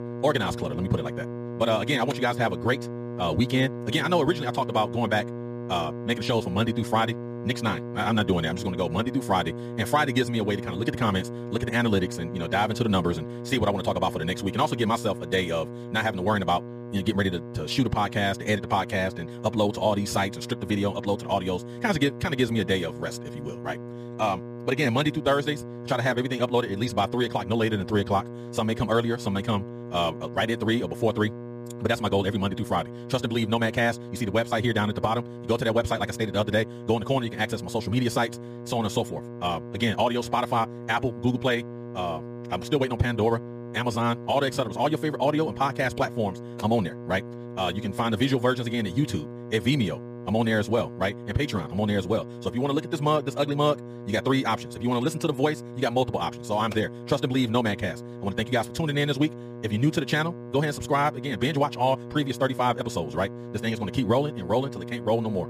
organized clutter let me put it like that but uh again I want you guys to have a great uh weekend again I know originally I talked about going back uh making the shows from Monday through Friday next nine. I'm not doing that. I'm just going to go Monday through Friday and Friday gives me a way to kind of look at the comments, look at the analytics and, you know, dive into the numbers and see what I want to talk about for the next week. And also give myself a day of not having to worry about, you know, getting ready to, to shoot a podcast, to edit the podcast and upload to all these sites and strip the video, and upload to the audios, kind of give, kind of gives me a day of rest, if you will. Right. Um, but again, Monday through Thursdays, I try to have everything uploaded at least by 3 o'clock, no later than 3 o'clock. Some may come earlier, some may come uh, right at 3 or before 3. But that's my goal every Monday through Friday. Trust and believe Nomad Cast. You see the website here down at the bottom. You go to that website, like I stated the other day. Go in the corner, you can access my social media sites, so on and so forth. Uh, again, audio, Spotify, Apple, Google Play. Uh I'm still waiting on Pandora, Amazon, all the et cetera, all your favorite audio and podcast platforms, I'm on there, right? Uh you can find the visual versions again at YouTube, at Vimeo, I'm on there as well, right? And Patreon, I'm on there as well. So if you want to look at this mug, this ugly mug, you got three options. If you want to listen to the voice, you got multiple options. So I'm there. Trust and believe, nomad cast I want to thank you guys for tuning in this week. If you're new to the channel, go ahead and subscribe. Again, binge watch all previous 35 episodes, right? This thing is going to keep rolling and rolling till it can't roll no more.